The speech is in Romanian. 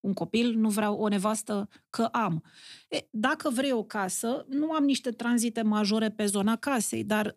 Un copil nu vreau o nevastă că am. E, dacă vrei o casă, nu am niște tranzite majore pe zona casei, dar